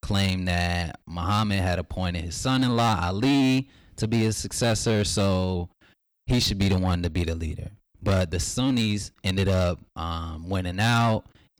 claimed that Muhammad had appointed his son in law, Ali, to be his successor. So he should be the one to be the leader. But the Sunnis ended up um, winning out.